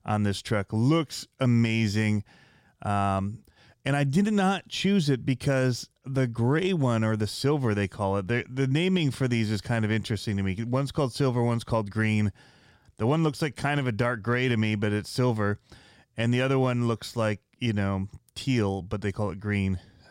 On this truck looks amazing um and i did not choose it because the gray one or the silver they call it the naming for these is kind of interesting to me one's called silver one's called green the one looks like kind of a dark gray to me but it's silver and the other one looks like you know teal but they call it green